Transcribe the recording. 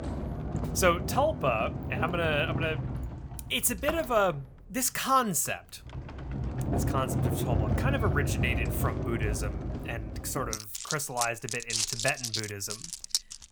So tulpa, and I'm gonna I'm gonna. It's a bit of a this concept. This concept of tulpa kind of originated from Buddhism and sort of crystallized a bit in Tibetan Buddhism,